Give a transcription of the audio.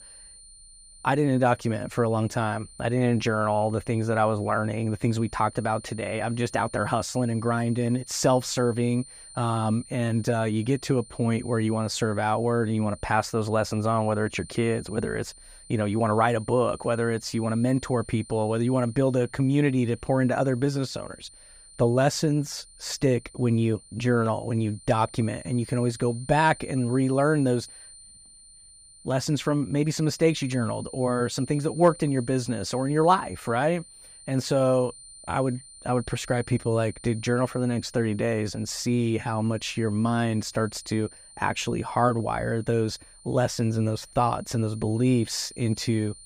I didn't document for a long time. I didn't journal the things that I was learning, the things we talked about today. I'm just out there hustling and grinding. It's self serving. Um, and uh, you get to a point where you want to serve outward and you want to pass those lessons on, whether it's your kids, whether it's, you know, you want to write a book, whether it's you want to mentor people, whether you want to build a community to pour into other business owners the lessons stick when you journal when you document and you can always go back and relearn those lessons from maybe some mistakes you journaled or some things that worked in your business or in your life right and so i would i would prescribe people like did journal for the next 30 days and see how much your mind starts to actually hardwire those lessons and those thoughts and those beliefs into